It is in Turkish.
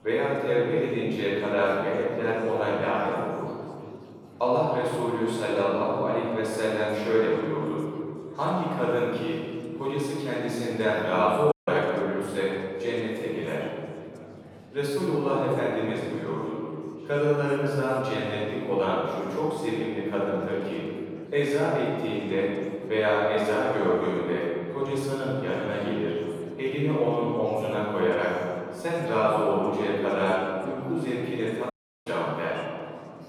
veya tevbe edinceye kadar melekler ona lanet okur. Allah Resulü sallallahu aleyhi ve sellem şöyle buyurdu: Hangi kadın ki kocası kendisinden razı olarak ölürse cennete girer. Resulullah Efendimiz buyurdu: Kadınlarınızdan cennetlik olan şu çok sevimli kadındır ki eza ettiğinde veya eza gördüğünde kocasının yanına gelir, elini onun omzuna koyarak, sen razı oluncaya kadar uyku zevkini tatmayacağım der.